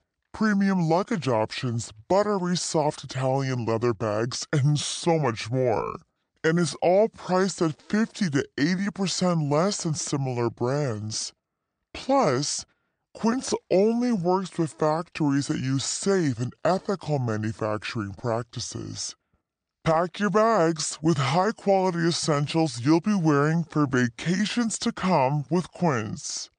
premium luggage options, buttery soft Italian leather bags, and so much more. And is all priced at fifty to eighty percent less than similar brands. Plus, Quince only works with factories that use safe and ethical manufacturing practices. Pack your bags with high-quality essentials you'll be wearing for vacations to come with Quince.